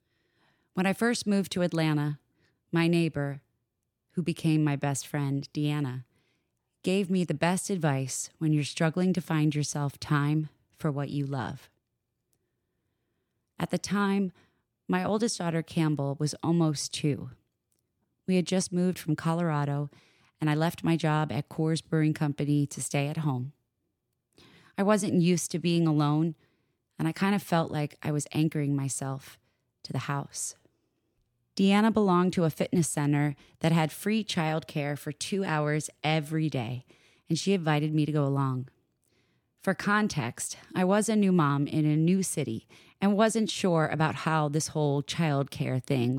when I first moved to Atlanta, my neighbor, who became my best friend, Deanna, Gave me the best advice when you're struggling to find yourself time for what you love. At the time, my oldest daughter, Campbell, was almost two. We had just moved from Colorado, and I left my job at Coors Brewing Company to stay at home. I wasn't used to being alone, and I kind of felt like I was anchoring myself to the house. Deanna belonged to a fitness center that had free childcare for two hours every day, and she invited me to go along. For context, I was a new mom in a new city and wasn't sure about how this whole childcare thing